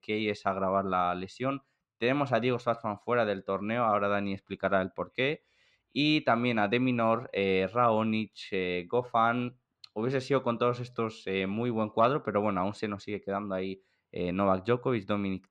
Key es agravar la lesión. Tenemos a Diego Schwartzman fuera del torneo. Ahora Dani explicará el por qué. Y también a De Minor, eh, Raonic, eh, Gofan. Hubiese sido con todos estos eh, muy buen cuadro, pero bueno, aún se nos sigue quedando ahí eh, Novak Djokovic, Dominic